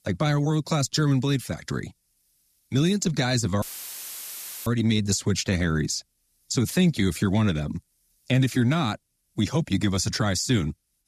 like buy a world class German blade factory. Millions of guys have already made the switch to Harry's, so thank you if you're one of them. And if you're not, we hope you give us a try soon.